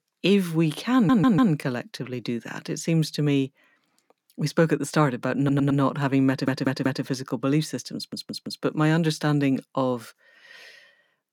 if we can collectively do that, it seems to me, we spoke at the start about not having metaphysical belief systems, but my understanding of